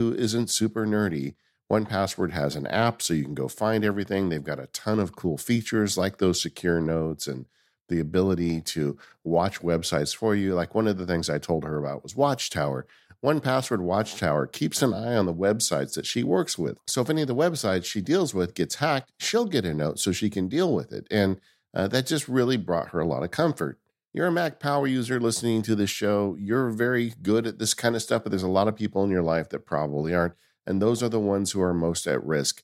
isn't super nerdy one password has an app so you can go find everything they've got a ton of cool features like those secure notes and the ability to watch websites for you like one of the things I told her about was watchtower one password watchtower keeps an eye on the websites that she works with so if any of the websites she deals with gets hacked she'll get a note so she can deal with it and uh, that just really brought her a lot of comfort you're a Mac power user listening to this show you're very good at this kind of stuff but there's a lot of people in your life that probably aren't and those are the ones who are most at risk.